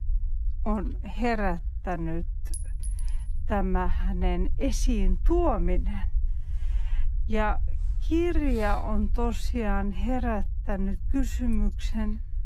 on herättänyt tämä hänen esiin tuominen. Ja kirja on tosiaan herättänyt kysymyksen,